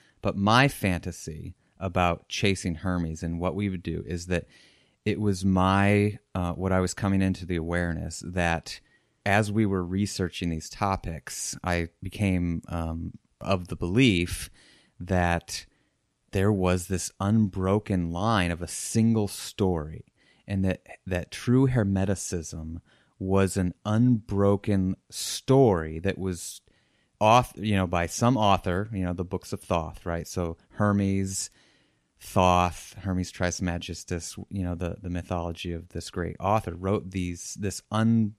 but my fantasy about chasing Hermes and what we would do is that it was my uh, what I was coming into the awareness that as we were researching these topics i became um, of the belief that there was this unbroken line of a single story and that that true hermeticism was an unbroken story that was auth- you know by some author you know the books of thoth right so hermes Thoth Hermes Trismegistus, you know, the, the mythology of this great author wrote these this